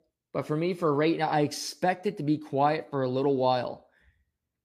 but for me, for right now, I expect it to be quiet for a little while